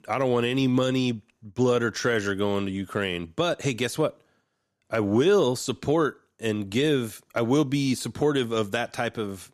and I don't want any money. Blood or treasure going to Ukraine, but hey, guess what? I will support and give, I will be supportive of that type of